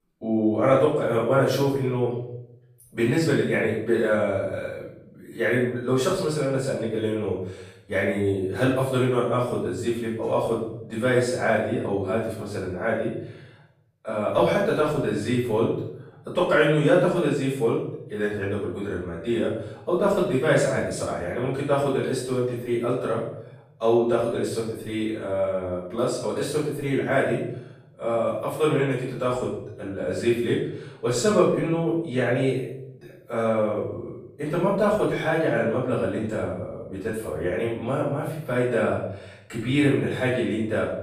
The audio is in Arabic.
وانا اتوقع وانا اشوف انه بالنسبه ل... يعني ب... يعني لو شخص مثلا انا سألني قال لي انه يعني هل افضل انه انا اخذ الزي فليب او اخذ ديفايس عادي او هاتف مثلا عادي او حتى تاخذ الزي فولد اتوقع انه يا تاخذ الزي فولد اذا انت عندك القدره الماديه او تاخذ ديفايس عادي صراحه يعني ممكن تاخذ الاس 23 الترا او تاخذ الاس 23 بلس او الاس 23 العادي افضل من انك انت تاخذ الزي فليب والسبب انه يعني انت ما بتاخد حاجة على المبلغ اللي انت بتدفعه يعني ما ما في فايدة كبيرة من الحاجة اللي انت